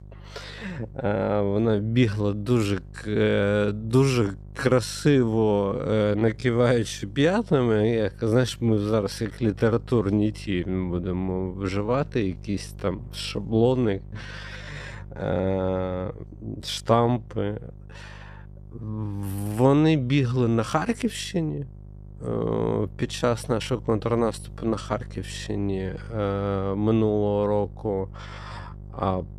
Вона бігла дуже, дуже красиво, накиваючи п'ятами. Знаєш, ми зараз як літературні ті ми будемо вживати якісь там шаблони, штампи. Вони бігли на Харківщині. Під час нашого контрнаступу на Харківщині е, минулого року, а